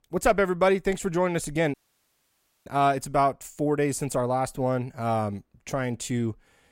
what's up everybody thanks for joining us again uh, it's about four days since our last one um, trying to